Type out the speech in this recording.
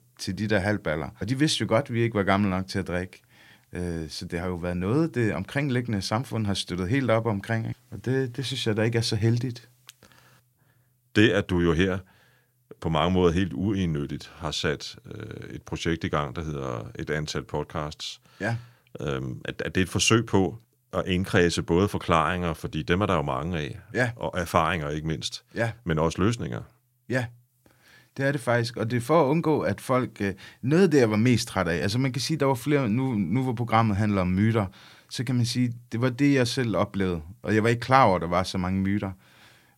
til de der halvballer. Og de vidste jo godt, at vi ikke var gamle nok til at drikke. Så det har jo været noget, det omkringliggende samfund har støttet helt op omkring. Og det, det synes jeg da ikke er så heldigt. Det, at du jo her på mange måder helt uenødigt har sat et projekt i gang, der hedder Et Antal Podcasts, ja. at, at det er et forsøg på at indkredse både forklaringer, fordi dem er der jo mange af, ja. og erfaringer ikke mindst, ja. men også løsninger. Ja, det er det faktisk, og det er for at undgå, at folk... Noget af det, jeg var mest træt af, altså man kan sige, der var flere... Nu, nu hvor programmet handler om myter, så kan man sige, det var det, jeg selv oplevede. Og jeg var ikke klar over, at der var så mange myter.